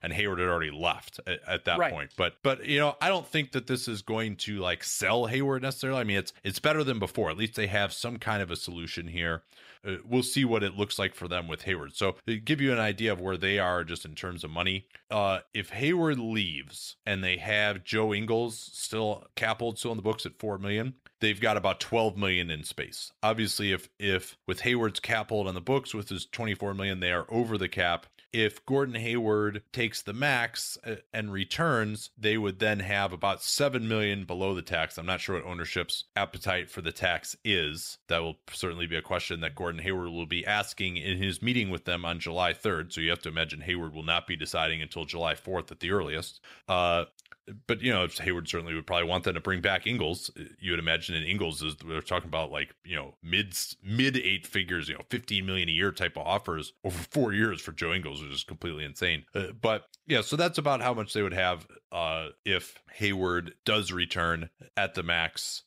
and Hayward had already left at, at that right. point. But but you know, I don't think that this is going to like sell Hayward necessarily. I mean it's it's better than before. At least they have some kind of a solution here. Uh, we'll see what it looks like for them with hayward so to give you an idea of where they are just in terms of money uh, if hayward leaves and they have joe ingles still capped still in the books at four million They've got about 12 million in space. Obviously, if if with Hayward's cap hold on the books with his 24 million, they are over the cap. If Gordon Hayward takes the max and returns, they would then have about seven million below the tax. I'm not sure what ownership's appetite for the tax is. That will certainly be a question that Gordon Hayward will be asking in his meeting with them on July 3rd. So you have to imagine Hayward will not be deciding until July 4th at the earliest. Uh but you know hayward certainly would probably want them to bring back ingles you would imagine in ingles is they are talking about like you know mid mid eight figures you know 15 million a year type of offers over four years for joe ingles which is completely insane uh, but yeah so that's about how much they would have uh if hayward does return at the max